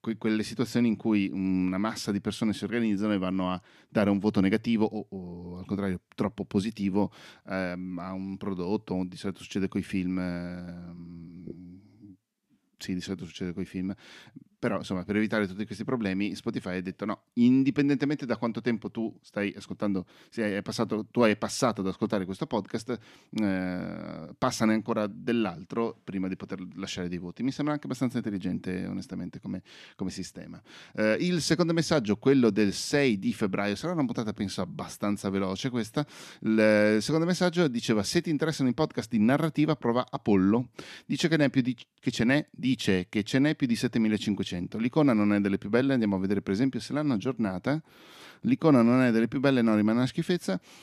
que- quelle situazioni in cui una massa di persone si organizzano e vanno a dare un voto negativo o, o al contrario troppo positivo ehm, a un prodotto, di solito succede con i film... Ehm, sì, di solito succede con i film però insomma per evitare tutti questi problemi Spotify ha detto no, indipendentemente da quanto tempo tu stai ascoltando se hai passato, tu hai passato ad ascoltare questo podcast eh, passa ne ancora dell'altro prima di poter lasciare dei voti, mi sembra anche abbastanza intelligente onestamente come, come sistema eh, il secondo messaggio, quello del 6 di febbraio, sarà una puntata penso abbastanza veloce questa il secondo messaggio diceva se ti interessano i podcast in narrativa prova Apollo dice che, di, che ce n'è, dice che ce n'è più di 7500 L'icona non è delle più belle. Andiamo a vedere, per esempio, se l'hanno aggiornata. L'icona non è delle più belle, non rimane una schifezza. Eh,